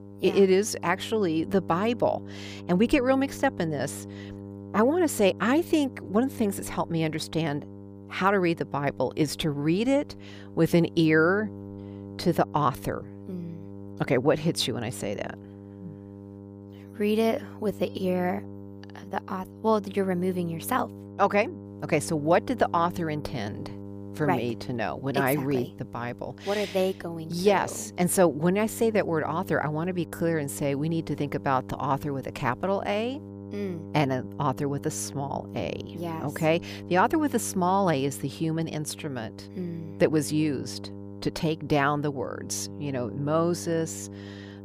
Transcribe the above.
It, it is actually the Bible, and we get real mixed up in this. I want to say I think one of the things that's helped me understand how to read the Bible is to read it with an ear to the author. Mm. Okay, what hits you when I say that? Read it with the ear of the author. Well, you're removing yourself. Okay. Okay. So, what did the author intend for right. me to know when exactly. I read the Bible? What are they going? to Yes. Do? And so, when I say that word "author," I want to be clear and say we need to think about the author with a capital A mm. and an author with a small A. Yes. Okay. The author with a small A is the human instrument mm. that was used to take down the words, you know, Moses,